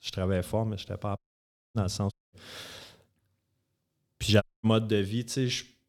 je travaillais fort, mais je pas à dans le sens Puis j'avais un mode de vie, tu sais.